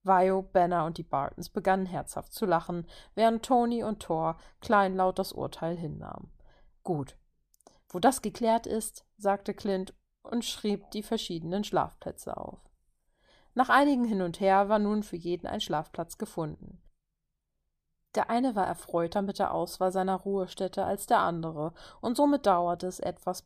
Vajo, Banner und die Bartons begannen herzhaft zu lachen, während Toni und Thor kleinlaut das Urteil hinnahmen. Gut. Wo das geklärt ist, sagte Clint und schrieb die verschiedenen Schlafplätze auf. Nach einigen hin und her war nun für jeden ein Schlafplatz gefunden. Der eine war erfreuter mit der Auswahl seiner Ruhestätte als der andere und somit dauerte es etwas,